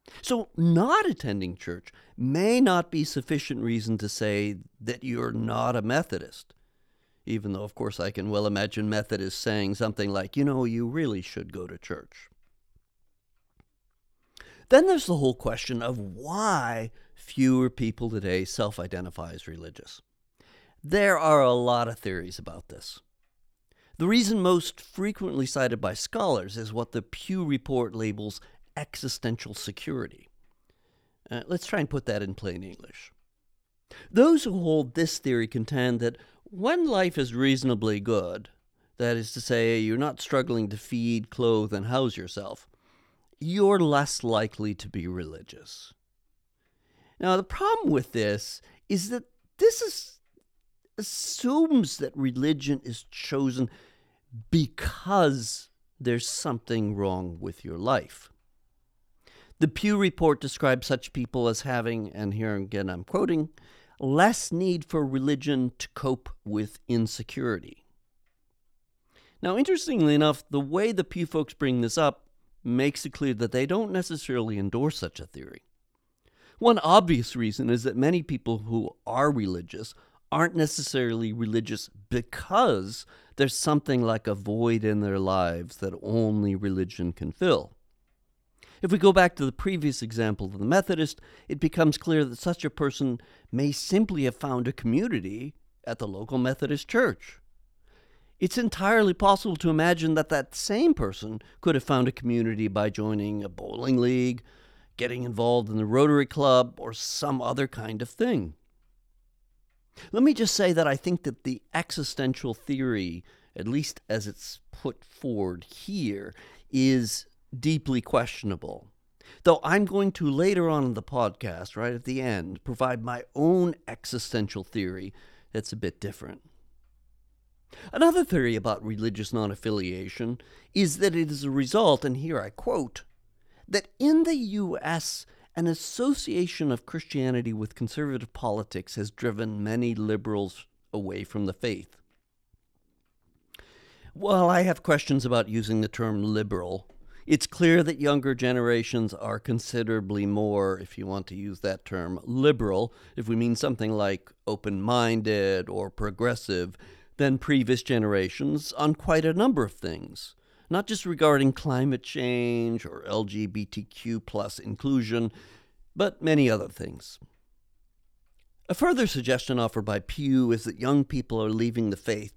So not attending church may not be sufficient reason to say that you're not a Methodist, even though, of course, I can well imagine Methodists saying something like, you know, you really should go to church. Then there's the whole question of why fewer people today self-identify as religious. There are a lot of theories about this. The reason most frequently cited by scholars is what the Pew Report labels Existential security. Uh, let's try and put that in plain English. Those who hold this theory contend that when life is reasonably good, that is to say, you're not struggling to feed, clothe, and house yourself, you're less likely to be religious. Now, the problem with this is that this is, assumes that religion is chosen because there's something wrong with your life. The Pew Report describes such people as having, and here again I'm quoting, less need for religion to cope with insecurity. Now, interestingly enough, the way the Pew folks bring this up makes it clear that they don't necessarily endorse such a theory. One obvious reason is that many people who are religious aren't necessarily religious because there's something like a void in their lives that only religion can fill. If we go back to the previous example of the Methodist, it becomes clear that such a person may simply have found a community at the local Methodist church. It's entirely possible to imagine that that same person could have found a community by joining a bowling league, getting involved in the Rotary Club, or some other kind of thing. Let me just say that I think that the existential theory, at least as it's put forward here, is. Deeply questionable, though I'm going to later on in the podcast, right at the end, provide my own existential theory that's a bit different. Another theory about religious non affiliation is that it is a result, and here I quote, that in the US, an association of Christianity with conservative politics has driven many liberals away from the faith. Well, I have questions about using the term liberal. It's clear that younger generations are considerably more, if you want to use that term, liberal, if we mean something like open minded or progressive, than previous generations on quite a number of things, not just regarding climate change or LGBTQ plus inclusion, but many other things. A further suggestion offered by Pew is that young people are leaving the faith